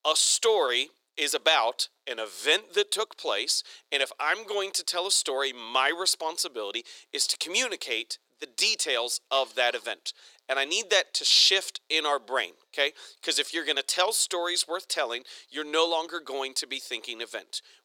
a story. Is about an event that took place. And if I'm going to tell a story, my responsibility is to communicate the details of that event. And I need that to shift in our brain, okay? Because if you're gonna tell stories worth telling, you're no longer going to be thinking event.